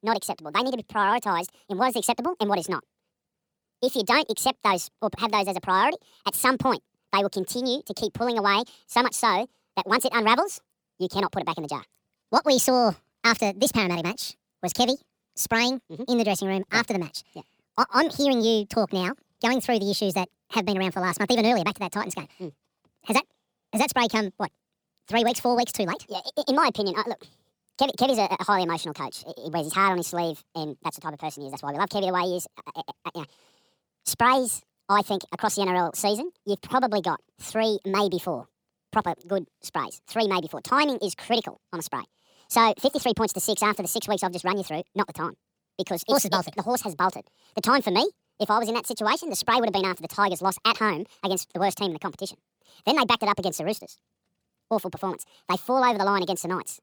not acceptable they need to be prioritized in what is acceptable and what is not if you don't accept those or have those as a priority at some point they will continue to keep pulling away so much so that once it unravels you cannot put it back in the jar what we saw after this Parramatta match was kevy Spraying mm-hmm. in the dressing room yeah. after the match. Yeah, I'm hearing you talk now, going through the issues that have been around for the last month, even earlier back to that Titans game. Mm. Has that has that spray come what three weeks, four weeks too late? Yeah, in my opinion, look, Kevy Kevy's a, a highly emotional coach. He wears his heart on his sleeve, and that's the type of person he is. That's why we love Kevy the way he is. Yeah sprays I think across the NRL season you've probably got three maybe four proper good sprays three maybe four timing is critical on a spray so 53 points to six after the six weeks I've just run you through not the time because it's, horse has bolted it, the horse has bolted the time for me if I was in that situation the spray would have been after the Tigers loss at home against the worst team in the competition then they backed it up against the Roosters. Awful performance. They fall over the line against the Knights.